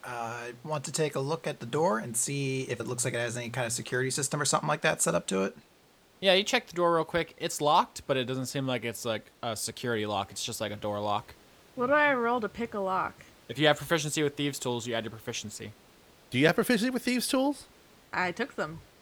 I uh, want to take a look at the door and see if it looks like it has any kind of security system or something like that set up to it. Yeah, you check the door real quick. It's locked, but it doesn't seem like it's like a security lock. It's just like a door lock. What do I roll to pick a lock? If you have proficiency with thieves' tools, you add your proficiency. Do you have proficiency with thieves' tools? I took them.